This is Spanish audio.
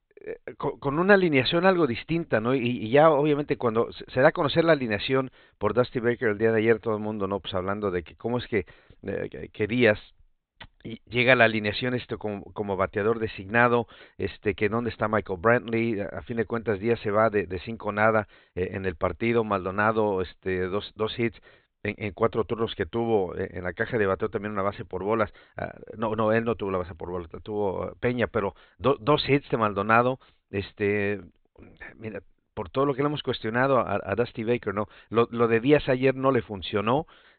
con una alineación algo distinta, ¿no? Y ya obviamente cuando se da a conocer la alineación por Dusty Baker el día de ayer todo el mundo, no, pues hablando de que cómo es que, que, que Díaz llega a la alineación esto como, como bateador designado, este, que dónde está Michael Brantley, a fin de cuentas Díaz se va de de cinco nada en el partido maldonado, este, dos, dos hits. En, en cuatro turnos que tuvo en la caja, de bateo también una base por bolas. Uh, no, no, él no tuvo la base por bolas, tuvo Peña, pero do, dos hits de Maldonado. Este, mira, por todo lo que le hemos cuestionado a, a Dusty Baker, ¿no? Lo, lo de días ayer no le funcionó,